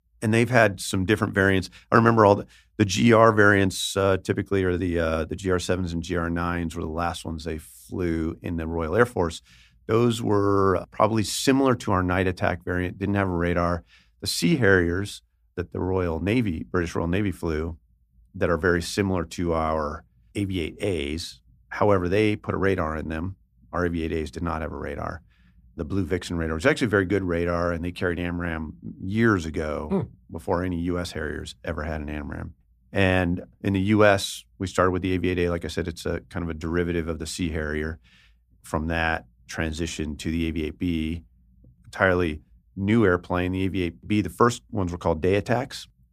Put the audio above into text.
And they've had some different variants. I remember all the, the GR variants, uh, typically, or the, uh, the GR7s and GR9s were the last ones they flew in the Royal Air Force. Those were probably similar to our night attack variant, didn't have a radar. The Sea Harriers that the Royal Navy, British Royal Navy, flew that are very similar to our av8as however they put a radar in them our av8as did not have a radar the blue vixen radar was actually a very good radar and they carried amram years ago mm. before any us harriers ever had an amram and in the us we started with the av8a like i said it's a kind of a derivative of the sea harrier from that transition to the av8b entirely new airplane the av8b the first ones were called day attacks